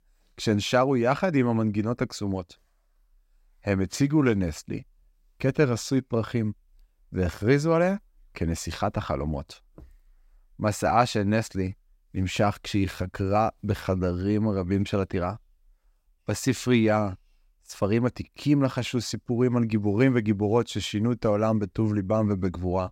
כשהן שרו יחד עם המנגינות הקסומות. הם הציגו לנסלי כתר עשוי פרחים, והכריזו עליה כנסיכת החלומות. מסעה של נסלי נמשך כשהיא חקרה בחדרים רבים של עתירה. בספרייה, ספרים עתיקים לחשו סיפורים על גיבורים וגיבורות ששינו את העולם בטוב ליבם ובגבורה.